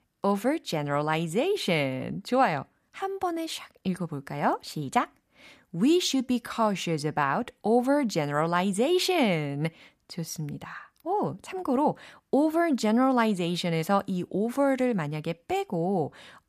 overgeneralization 좋아요. 한 번에 샥 읽어볼까요? 시작! We should be cautious about overgeneralization 좋습니다. 오, 참고로 overgeneralization에서 이 over를 만약에 빼고